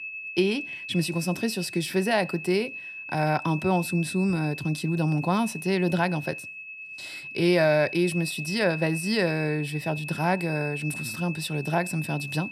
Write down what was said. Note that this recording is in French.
Et je me suis concentrée sur ce que je faisais à côté, euh, un peu en soum soum, euh, tranquillou dans mon coin. C'était le drag, en fait. Et, euh, et je me suis dit, euh, vas-y, euh, je vais faire du drag, euh, je me concentrerai un peu sur le drag, ça me fait du bien.